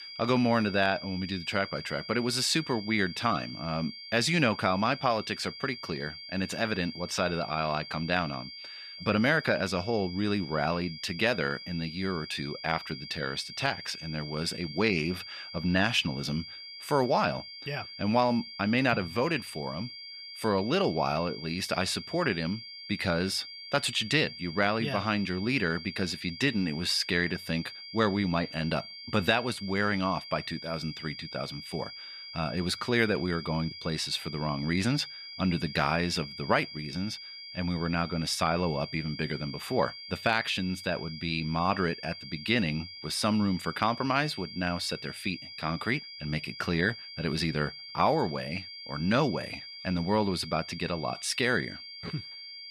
I'll go more into that when we do the track by track. But it was a super weird time, um, as you know, Kyle. My politics are pretty clear, and it's evident what side of the aisle I come down on. But America as a whole really rallied together in the year or two after the terrorist attacks, and there was a wave of nationalism for a while. Yeah, and while I may not have voted for him for a little while, at least I supported him because. That's what you did. You rallied yeah. behind your leader because if you didn't, it was scary to think where we might end up. But that was wearing off by 2003, 2004. Uh, it was clear that we were going to places for the wrong reasons under the guise of the right reasons. And we were now going to silo up even bigger than before. The factions that would be moderate at the beginning with some room for compromise would now set their feet in concrete and make it clear that it was either our way or no way. And the world was about to get a lot scarier.